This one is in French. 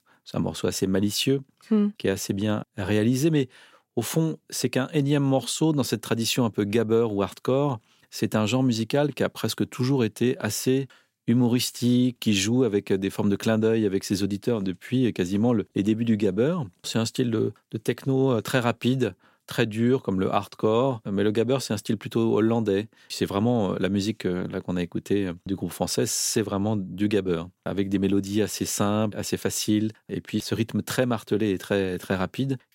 C'est un morceau assez malicieux, mmh. qui est assez bien réalisé. Mais au fond, c'est qu'un énième morceau dans cette tradition un peu gabber ou hardcore. C'est un genre musical qui a presque toujours été assez humoristique, qui joue avec des formes de clin d'œil avec ses auditeurs depuis quasiment les débuts du gabber. C'est un style de, de techno très rapide très dur comme le hardcore mais le gabber c'est un style plutôt hollandais c'est vraiment la musique là, qu'on a écoutée du groupe français c'est vraiment du gabber avec des mélodies assez simples assez faciles et puis ce rythme très martelé et très très rapide